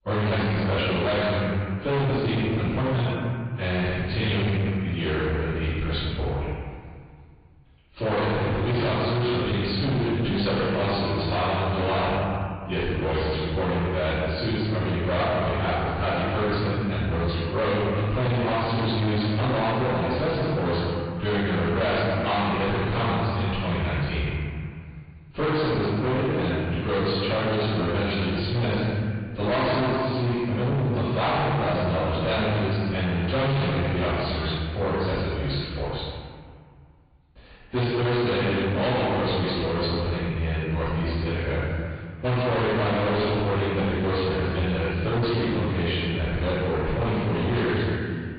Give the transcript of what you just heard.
organizing a special election, filling the seat with an appointment, and continuing the year with an eight person board. Four Ithaca police officers are being sued in two separate lawsuits filed in July. The Ithaca Voice is reporting that the suits are being brought on behalf of Kaji Ferguson and Rose de Grote and claim officers used unlawful and excessive force. During their arrest on the Ithaca Commons in 2019, Ferguson was acquitted and DeGroote's charges were eventually dismissed. The lawsuits seek a minimum of $500,000 damages and an injunction against the officers for excessive use of force. This Thursday, a new Aldi grocery store is opening in Northeast Ithaca. 14850 is reporting that the grocer has been at its 3rd Street location in Ithaca for 24 years.